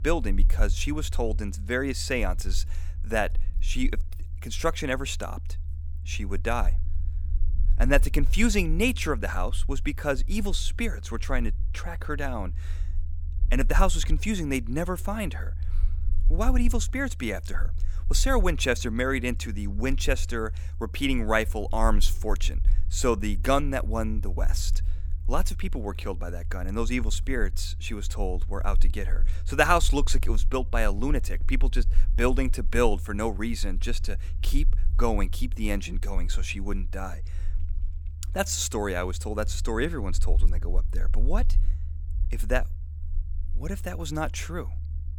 building because she was told in various seances that she if construction ever stopped, she would die. And that the confusing nature of the house was because evil spirits were trying to track her down. And if the house was confusing, they'd never find her. Why would evil spirits be after her? Well, Sarah Winchester married into the Winchester Repeating Rifle Arms Fortune. So, the gun that won the West. Lots of people were killed by that gun. And those evil spirits, she was told, were out to get her. So, the house looks like it was built by a lunatic. People just building to build for no reason, just to keep going, keep the engine going so she wouldn't die. That's the story I was told. That's the story everyone's told when they go up there. But what if that. What if that was not true?